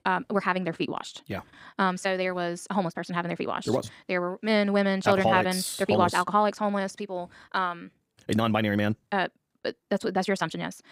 were having their feet washed. Yeah. Um, so there was a homeless person having their feet washed. There was. There were men, women, children Alcoholics, having their feet homeless. washed. Alcoholics, homeless people, um, a non-binary man. Uh, but that's what, that's your assumption, yes.